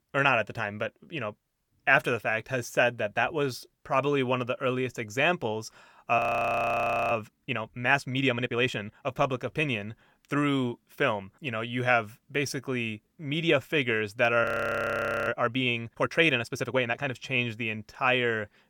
or not at the time but you know after the fact has said that that was probably one of the earliest examples of you know mass media manipulation of public opinion through film you know you have basically media figures that are are being portrayed in a specific way and that kind of changed the entire